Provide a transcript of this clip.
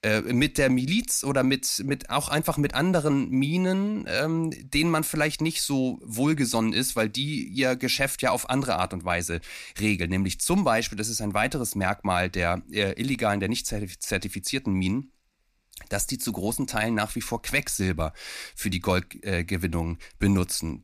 mit der Miliz oder mit mit auch einfach mit anderen Minen, ähm, denen man vielleicht nicht so wohlgesonnen ist, weil die ihr Geschäft ja auf andere Art und Weise regeln, nämlich zum Beispiel, das ist ein weiteres Merkmal der äh, illegalen, der nicht zertifizierten Minen. Dass die zu großen Teilen nach wie vor Quecksilber für die Goldgewinnung äh, benutzen.